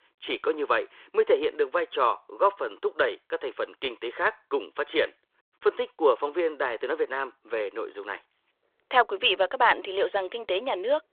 Chỉ có như vậy mới thể hiện được vai trò góp phần thúc đẩy các thành phần kinh tế khác cùng phát triển. Phân tích của phóng viên Đài Tiếng nói Việt Nam về nội dung này. Theo quý vị và các bạn thì liệu rằng kinh tế nhà nước